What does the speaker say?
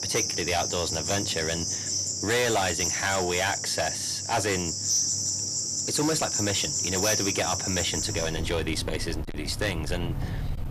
particularly the outdoors and adventure and realizing how we access as in it's almost like permission you know where do we get our permission to go and enjoy these spaces and do these things and